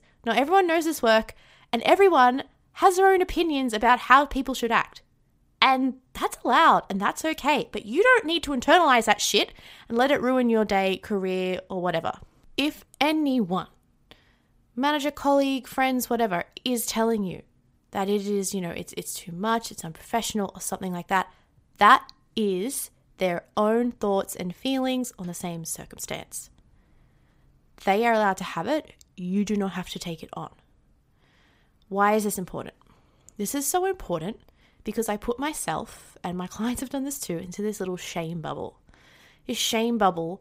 not everyone knows this work, and everyone has their own opinions about how people should act. And that's allowed, and that's okay. But you don't need to internalize that shit and let it ruin your day, career, or whatever. If anyone, manager, colleague, friends, whatever, is telling you that it is, you know, it's it's too much, it's unprofessional, or something like that, that is their own thoughts and feelings on the same circumstance. They are allowed to have it. You do not have to take it on. Why is this important? This is so important because I put myself and my clients have done this too into this little shame bubble. This shame bubble